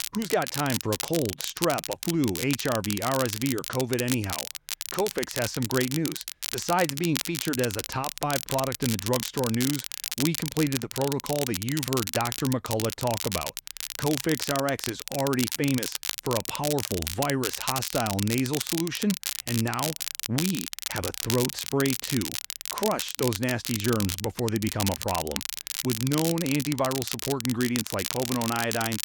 Who's got time for a cold, strep, a flu, HRV, RSV, or COVID anyhow? CoFix has some great news. Besides being featured as a top five product in the drugstore news, we completed the protocol that you've heard Dr. McCullough talk about. CoFix RX is already famous for a powerful virus hostile nasal solution, and now we have a throat spray too. Crush those nasty germs before they become a problem. With known antiviral support ingredients like povidone iodine,